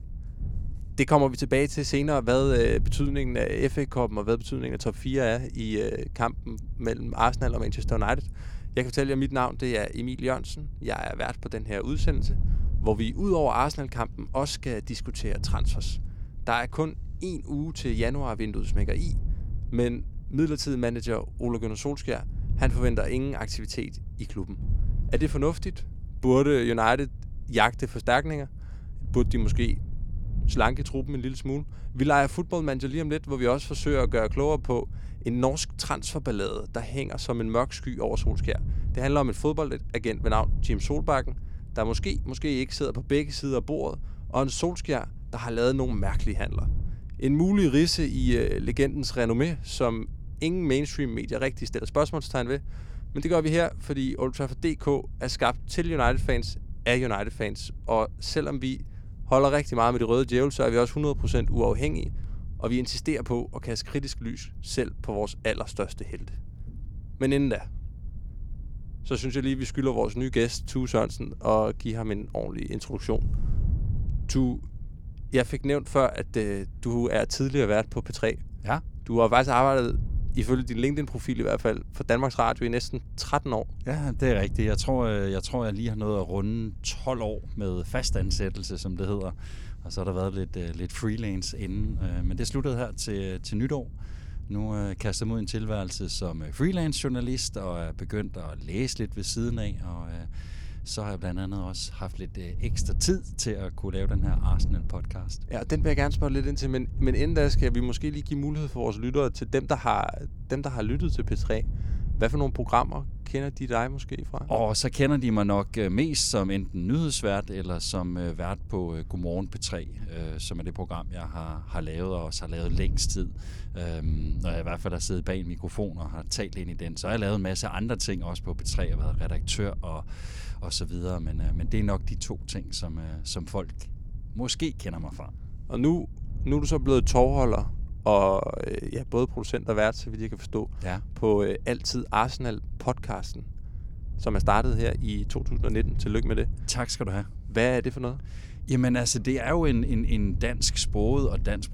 Det kommer vi tilbage til senere, hvad betydningen af FA koppen og hvad betydningen af top 4 er i kampen mellem Arsenal og Manchester United. Jeg kan fortælle jer, at mit navn det er Emil Jørgensen. Jeg er vært på den her udsendelse, hvor vi ud over Arsenal-kampen også skal diskutere transfers. Der er kun en uge til januar, vinduet smækker i, men midlertidig manager Ole Gunnar Solskjær, han forventer ingen aktivitet i klubben. Er det fornuftigt? Burde United jagte forstærkninger? Burde de måske slanke truppen en lille smule? Vi leger fodboldmanager lige om lidt, hvor vi også forsøger at gøre klogere på en norsk transferballade, der hænger som en mørk sky over Solskjær. Det handler om en fodboldagent ved navn Jim Solbakken, der måske, måske ikke sidder på begge sider af bordet, og en Solskjær, der har lavet nogle mærkelige handler. En mulig risse i uh, legendens renommé, som ingen mainstream medier rigtig stiller spørgsmålstegn ved. Men det gør vi her, fordi Old Trafford DK er skabt til United-fans af United-fans. Og selvom vi holder rigtig meget med de røde djævel, så er vi også 100% uafhængige. Og vi insisterer på at kaste kritisk lys selv på vores allerstørste helte. Men inden da, så synes jeg lige, at vi skylder vores nye gæst, Thue Sørensen, og give ham en ordentlig introduktion. Tue jeg fik nævnt før, at øh, du er tidligere været på P3. Ja. Du har faktisk arbejdet, ifølge din LinkedIn-profil i hvert fald, for Danmarks Radio i næsten 13 år. Ja, det er rigtigt. Jeg tror, øh, jeg, tror jeg lige har nået at runde 12 år med fastansættelse, som det hedder. Og så har der været lidt, øh, lidt freelance inden. Æh, men det sluttede her til, til nytår. Nu øh, kaster jeg mod en tilværelse som freelance-journalist og er begyndt at læse lidt ved siden af og... Øh, så har jeg blandt andet også haft lidt øh, ekstra tid til at kunne lave den her Arsenal-podcast. Ja, og den vil jeg gerne spørge lidt ind til. Men, men inden da skal vi måske lige give mulighed for vores lyttere til dem, der har, dem, der har lyttet til P3. Hvad for nogle programmer kender de dig måske fra? Og så kender de mig nok mest som enten nyhedsvært eller som vært på Godmorgen P3, øh, som er det program, jeg har, har lavet og også har lavet længst tid. Når øhm, jeg i hvert fald har siddet bag en mikrofon og har talt ind i den, så jeg har jeg lavet en masse andre ting også på P3 og været redaktør og, og så videre. Men, øh, men, det er nok de to ting, som, øh, som folk måske kender mig fra. Og nu, nu er du så blevet tårholder og øh, ja både producent og vært så vi jeg kan forstå ja. på øh, altid Arsenal podcasten som er startet her i 2019 til med det. Tak skal du have. Hvad er det for noget? Jamen altså, det er jo en, en, en dansk sproget og dansk